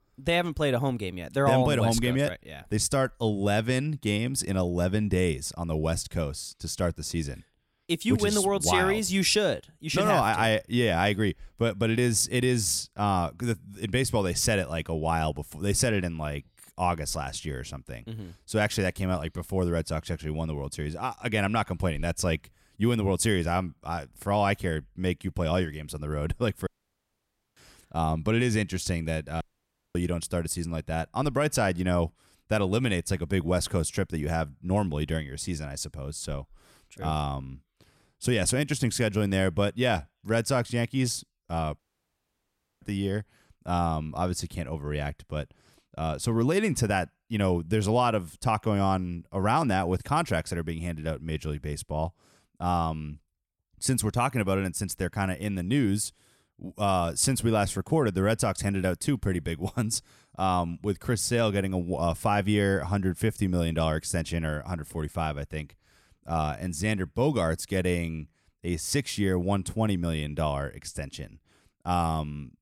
They haven't played a home game yet. They're all they haven't played the a home Coast game yet. Right, yeah, they start eleven games in eleven days on the West Coast to start the season. If you win the World wild. Series, you should. You should. No, no have I, to. I, yeah, I agree. But but it is it is uh, in baseball they said it like a while before they said it in like August last year or something. Mm-hmm. So actually that came out like before the Red Sox actually won the World Series. I, again, I'm not complaining. That's like you win the World Series. I'm I, for all I care make you play all your games on the road like for but it is interesting that normally you don't start a season like that. On the bright side, you know that eliminates like a big West Coast trip that you have normally during your season, I suppose. So, True. um so yeah so interesting scheduling there but yeah red sox yankees uh, start the year um, obviously can't overreact but uh, so relating to that you know there's a lot of talk going on around that with contracts that are being handed out in major league baseball um, since we're talking about it and since they're kind of in the news uh, since we last recorded the red sox handed out two pretty big ones um, with chris sale getting a, a five year $150 million extension or 145 i think uh, and Xander Bogart's getting a six year, $120 million extension. Um,